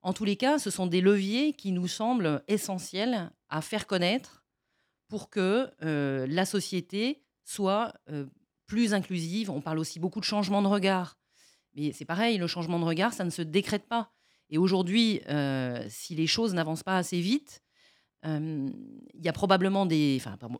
en tous les cas ce sont des leviers qui nous semblent essentiels à faire connaître pour que euh, la société soit euh, plus inclusive on parle aussi beaucoup de changement de regard mais c'est pareil le changement de regard ça ne se décrète pas et aujourd'hui euh, si les choses n'avancent pas assez vite euh, il y a probablement des enfin